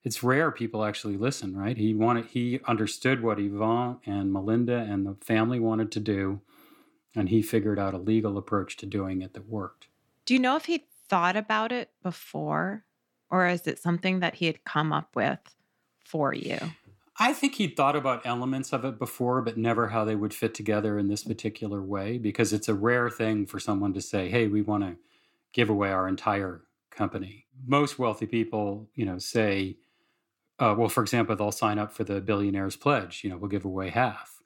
it's rare people actually listen, right? He wanted he understood what Yvonne and Melinda and the family wanted to do, and he figured out a legal approach to doing it that worked. Do you know if he thought about it before? or is it something that he had come up with for you i think he'd thought about elements of it before but never how they would fit together in this particular way because it's a rare thing for someone to say hey we want to give away our entire company most wealthy people you know say uh, well for example they'll sign up for the billionaires pledge you know we'll give away half